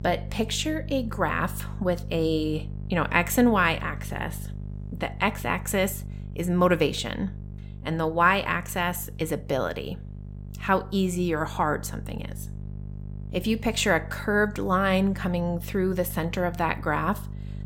but picture a graph with a you know x and y axis the x axis is motivation and the y axis is ability how easy or hard something is if you picture a curved line coming through the center of that graph